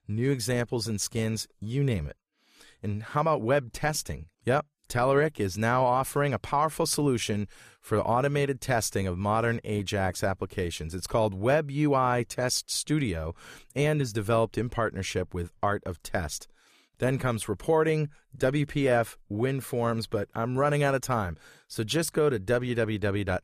new examples and skins you name it and how about web testing yep Telerik is now offering a powerful solution for automated testing of modern Ajax applications. It's called Web UI Test Studio and is developed in partnership with Art of Test. Then comes reporting, WPF, WinForms, but I'm running out of time. So just go to